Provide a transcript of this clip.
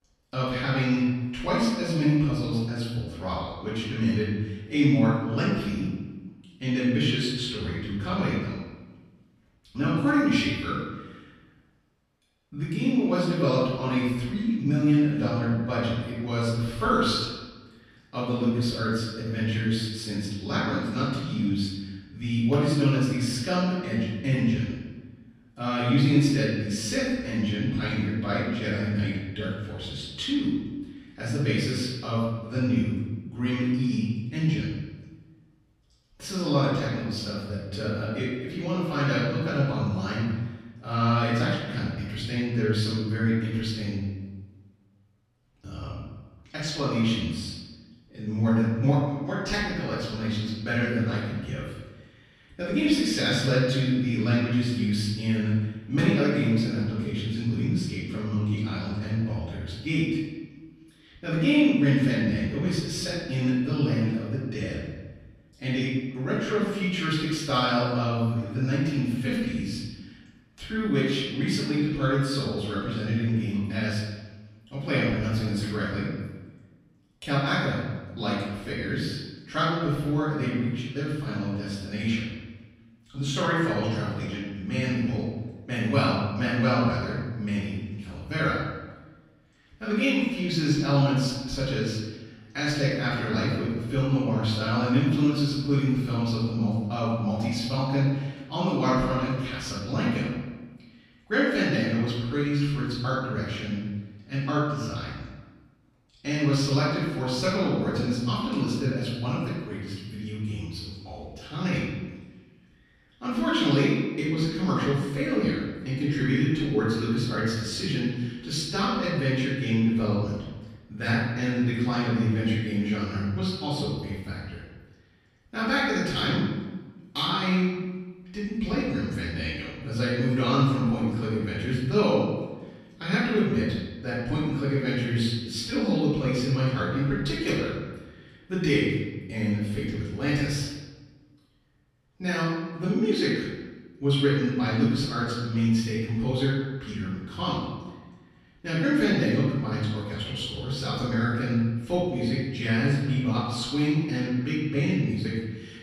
of having twice as many puzzles as full throttle, which demanded a more lengthy and ambitious story to accommodate them. Now according to Schaefer, the game was developed on a3 million dollar budget. It was the first of the LucasArts adventures since Labyrinth not to use the what is known as the scum edge engine, uh, using instead the Sith engine pioneered by Jedi Knight Dark Forces 2. As the basis of the new Grim E engine. This is a lot of technical stuff that, uh, if, if you want to find out, look it up online. Uh, it's actually kind of interesting. There's some very interesting um, explanations, and more than more more technical explanations better than I could give. Now the game's success led to the language's use in many other games and applications, including Escape from Monkey Island and Baldur's Gate. Now, the game Grin Fandango is set in the land of the dead and a retrofuturistic style of the 1950s through which recently departed souls, represented in game as, hopefully I'm pronouncing this correctly, Calaca like figures, travel before they reach their final destination. The story follows travel agent Manuel, Manuel, Manuel, rather, Manny Calavera. Now, the game fuses elements such as Aztec Afterlife with film noir style and influences, including the films of, the, of Maltese Falcon on the Waterfront and Casablanca. Grim Fandango was praised for its art direction and art design, and was selected for several awards, and is often listed as one of the greatest video games of all time. Unfortunately, it was a commercial failure and contributed towards LucasArts' decision to stop adventure game development. That and the decline of the adventure game genre was also a factor. Now, back at the time, I didn't play Grim Fandango as I had moved on from point and click adventures, though I have to admit that point and click adventures still hold a place in my heart, in particular, The Dig and Fate of Atlantis. Now, the music was written by LucasArts mainstay composer Peter McConnell. Now, Grim Fandango combines orchestral score, South American folk music, jazz, bebop, swing, and big band music,